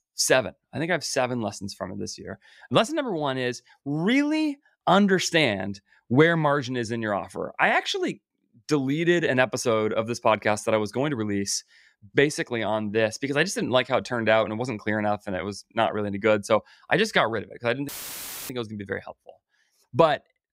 seven I think I have seven lessons from it this year. Lesson number one is really understand where margin is in your offer. I actually deleted an episode of this podcast that I was going to release. Basically, on this, because I just didn't like how it turned out and it wasn't clear enough and it was not really any good. So I just got rid of it because I didn't think it was going to be very helpful. But